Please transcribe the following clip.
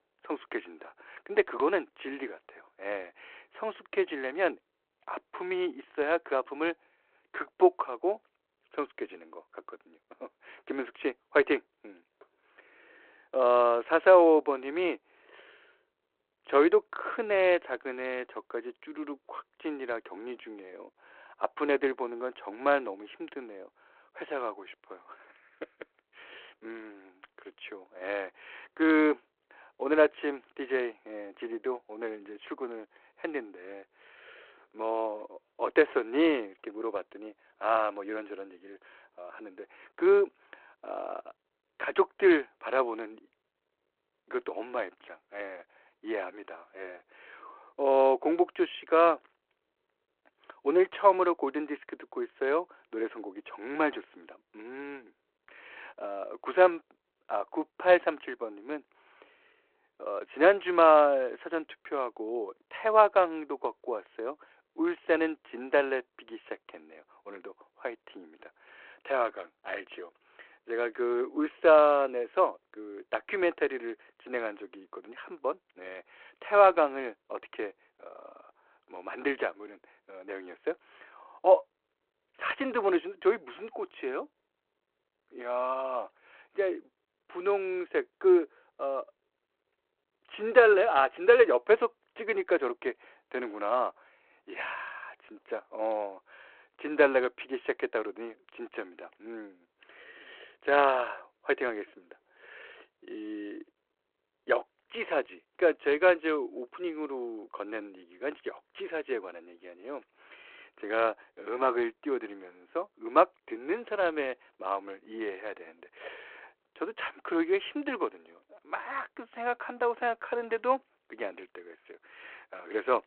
성숙해진다. 근데 그거는 진리 같아요. 에. 성숙해지려면 아픔이 있어야 그 아픔을 극복하고 성숙해지는 것 같거든요. 김은숙 씨, 화이팅! 음. 어, 445번님이 저희도 큰 애, 작은 애, 저까지 쭈루룩 확 진이라 격리 중이에요. 아픈 애들 보는 건 정말 너무 힘드네요. 회사 가고 싶어요. 음, 그렇죠. 에. 그, 오늘 아침 DJ 지디도 예, 오늘 이제 출근을 했는데 뭐 어땠었니 이렇게 물어봤더니 아뭐 이런저런 얘기를 어, 하는데 그 아, 가족들 바라보는 그것도 엄마 입장 예, 이해합니다. 예. 어 공복주 씨가 오늘 처음으로 골든 디스크 듣고 있어요 노래 선곡이 정말 좋습니다. 음93 아, 아, 9837번님은 어, 지난 주말 사전 투표하고 태화강도 갖고 왔어요. 울산은 진달래 피기 시작했네요. 오늘도 화이팅입니다. 태화강, 알지요? 제가 그 울산에서 그 다큐멘터리를 진행한 적이 있거든요. 한번. 네. 태화강을 어떻게, 어, 뭐 만들자. 뭐 이런 어, 내용이었어요. 어, 사진도 보내준, 저희 무슨 꽃이에요? 이야, 이제 분홍색 그, 어, 진달래 아 진달래 옆에서 찍으니까 저렇게 되는구나. 이 야, 진짜. 어. 진달래가 피기 시작했다 그러더니 진짜입니다. 음. 자, 화이팅하겠습니다. 이 역지사지. 그러니까 제가 이제 오프닝으로 건넨 얘기가 이제 역지사지에 관한 얘기 아니에요. 제가 음악을 띄워 드리면서 음악 듣는 사람의 마음을 이해해야 되는데 저도 참 그러기가 힘들거든요. 막 생각한다고 생각하는데도 그게 안될 때가 있어요. 그래서